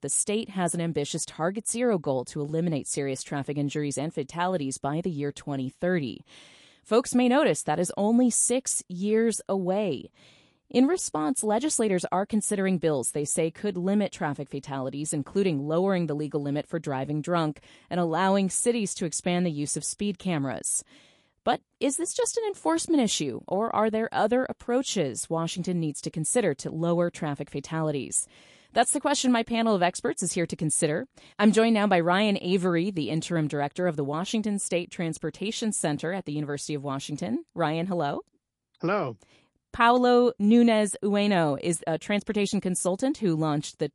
the state has an ambitious Target Zero goal to eliminate serious traffic injuries and fatalities by the year 2030. Folks may notice that is only six years away. In response, legislators are considering bills they say could limit traffic fatalities, including lowering the legal limit for driving drunk and allowing cities to expand the use of speed cameras. But is this just an enforcement issue, or are there other approaches Washington needs to consider to lower traffic fatalities? That's the question my panel of experts is here to consider. I'm joined now by Ryan Avery, the interim director of the Washington State Transportation Center at the University of Washington. Ryan, hello. Hello. Paulo Nunez Ueno is a transportation consultant who launched the